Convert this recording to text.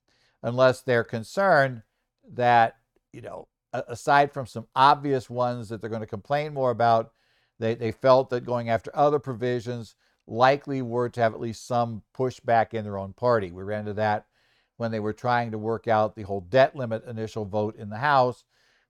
Unless they're concerned that, you know, aside from some obvious ones that they're going to complain more about, they, they felt that going after other provisions likely were to have at least some pushback in their own party. We ran into that when they were trying to work out the whole debt limit initial vote in the House,